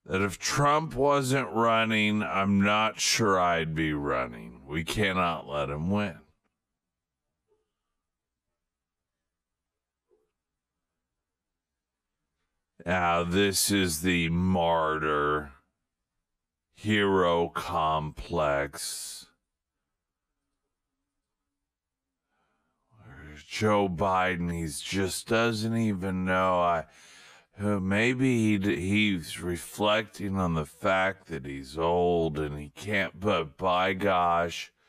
That if Trump wasn't running, I'm not sure I'd be running. We cannot let him win. Now, this is the martyr hero complex. Joe Biden, he just doesn't even know. I, maybe he's reflecting on the fact that he's old and he can't, but by gosh